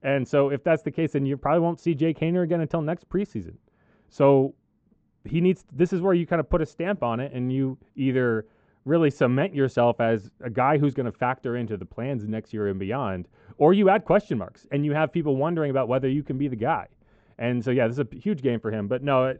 And so if that's the case, then you probably won't see Jake Hayner again until next preseason. So he needs. T- this is where you kind of put a stamp on it, and you either. Really cement yourself as a guy who's going to factor into the plans next year and beyond, or you add question marks and you have people wondering about whether you can be the guy. And so, yeah, this is a huge game for him. But no,